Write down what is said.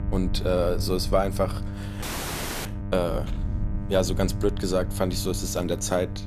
Und äh, so, es war einfach, äh, ja, so ganz blöd gesagt, fand ich so, es ist an der Zeit,